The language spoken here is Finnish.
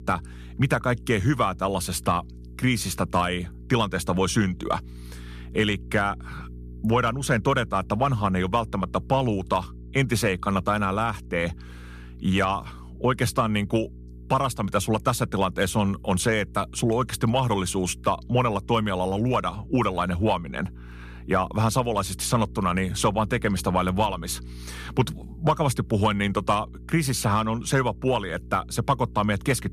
mitä kaikkea hyvää tällaisesta kriisistä tai tilanteesta voi syntyä. Eli voidaan usein todeta, että vanhaan ei ole välttämättä paluuta entise ei enää lähteä. Ja oikeastaan niin kuin parasta, mitä sulla tässä tilanteessa on, on se, että sulla on oikeasti mahdollisuutta monella toimialalla luoda uudenlainen huominen. Ja vähän savolaisesti sanottuna, niin se on vain tekemistä vaille valmis. Mutta vakavasti puhuen, niin tota, kriisissähän on selvä puoli, että se pakottaa meidät